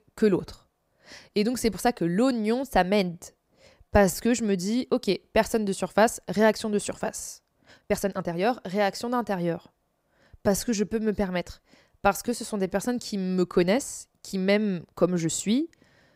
que l'autre. Et donc c'est pour ça que l'oignon, ça m'aide. Parce que je me dis, ok, personne de surface, réaction de surface. Personne intérieure, réaction d'intérieur. Parce que je peux me permettre. Parce que ce sont des personnes qui me connaissent, qui m'aiment comme je suis.